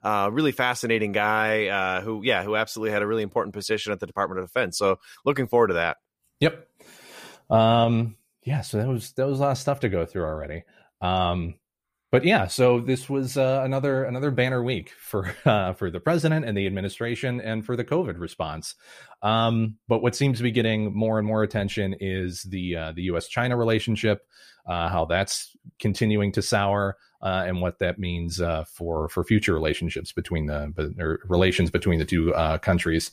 Uh, really fascinating guy. Uh, who yeah, who absolutely had a really important position at the Department of Defense. So looking forward to that. Yep. Um, yeah. So that was that was a lot of stuff to go through already. Um, but yeah, so this was, uh, another, another banner week for, uh, for the president and the administration and for the COVID response. Um, but what seems to be getting more and more attention is the, uh, the U S China relationship, uh, how that's continuing to sour, uh, and what that means, uh, for, for future relationships between the or relations between the two, uh, countries.